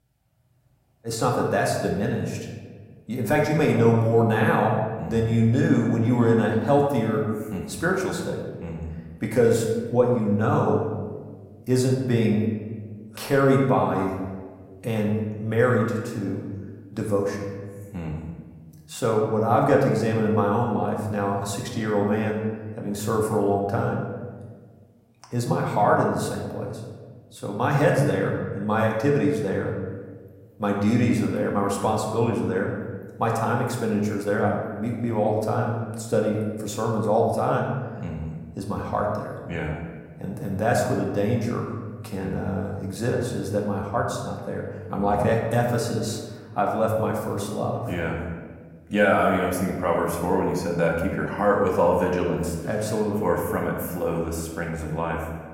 it's not that that's diminished. in fact, you may know more now mm-hmm. than you knew when you were in a healthier spiritual state. Mm-hmm. because what you know isn't being Carried by and married to devotion hmm. so what I've got to examine in my own life now a 60 year old man having served for a long time, is my heart in the same place. So my head's there and my activities' there, my duties are there, my responsibilities are there, my time expenditures there. I meet with people all the time, study for sermons all the time mm-hmm. is my heart there yeah and, and that's where the danger can uh, mm. exist is that my heart's not there. I'm mm-hmm. like e- Ephesus. I've left my first love. Yeah, yeah. I mean, I was thinking of Proverbs four when you said that. Keep your heart with all vigilance. Absolutely. For from it flow the springs of life.